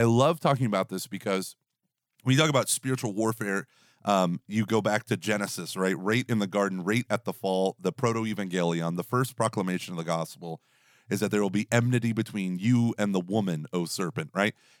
i love talking about this because when you talk about spiritual warfare um, you go back to genesis right right in the garden right at the fall the proto-evangelion the first proclamation of the gospel is that there will be enmity between you and the woman o serpent right